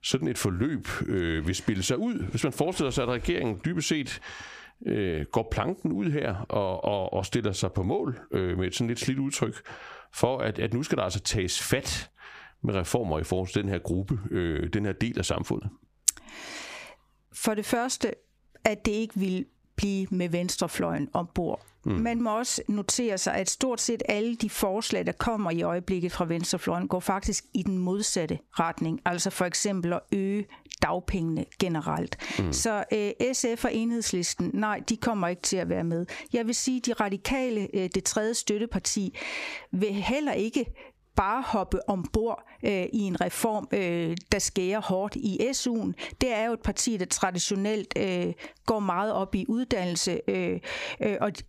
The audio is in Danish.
sådan et forløb hvis øh, spille sig ud, hvis man forestiller sig, at regeringen dybest set. Går planken ud her og, og, og stiller sig på mål øh, med et sådan lidt slidt udtryk for, at, at nu skal der altså tages fat med reformer i forhold til den her gruppe, øh, den her del af samfundet? For det første, at det ikke vil blive med venstrefløjen ombord. Mm. Man må også notere sig, at stort set alle de forslag, der kommer i øjeblikket fra venstrefløjen, går faktisk i den modsatte retning. Altså for eksempel at øge dagpengene generelt. Mm. Så uh, SF og Enhedslisten, nej, de kommer ikke til at være med. Jeg vil sige, at de radikale, uh, det tredje støtteparti, vil heller ikke bare hoppe ombord uh, i en reform, uh, der skærer hårdt i SU'en. Det er jo et parti, der traditionelt uh, går meget op i uddannelse uh, uh,